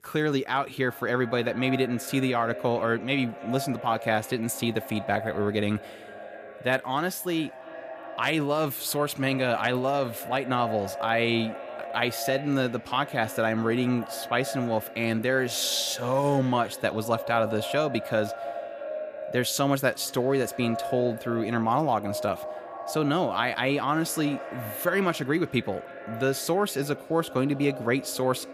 clearly out here for everybody that maybe didn't see the article or maybe listened to the podcast, didn't see the feedback that we were getting. That honestly, I love Source Manga, I love light novels. I I said in the, the podcast that I'm reading Spice and Wolf, and there is so much that was left out of the show because there's so much of that story that's being told through inner monologue and stuff. So, no, I, I honestly very much agree with people. The source is, of course, going to be a great source